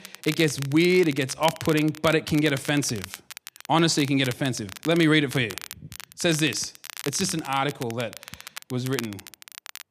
it gets weird. It gets off-putting, but it can get offensive. Honestly, it can get offensive. Let me read it for you. It says this. It's just an article that was written.